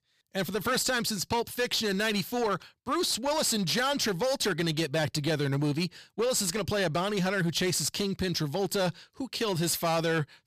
And for the first time since Pulp Fiction in 94, Bruce Willis and John Travolta are going to get back together in a movie. Willis is going to play a bounty hunter who chases Kingpin Travolta, who killed his father